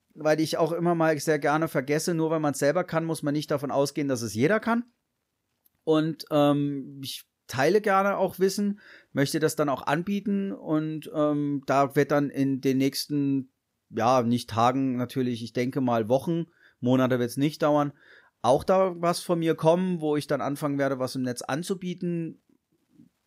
weil ich auch immer mal sehr gerne vergesse. Nur weil man selber kann, muss man nicht davon ausgehen, dass es jeder kann. Und ähm, ich Teile gerne auch wissen, möchte das dann auch anbieten und ähm, da wird dann in den nächsten, ja, nicht Tagen, natürlich, ich denke mal Wochen, Monate wird es nicht dauern. Auch da was von mir kommen, wo ich dann anfangen werde, was im Netz anzubieten.